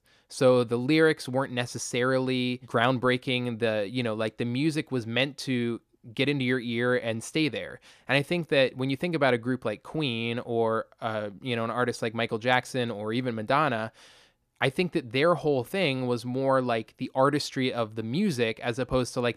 so the lyrics weren't necessarily groundbreaking the you know like the music was meant to get into your ear and stay there and i think that when you think about a group like queen or uh, you know an artist like michael jackson or even madonna I think that their whole thing was more like the artistry of the music as opposed to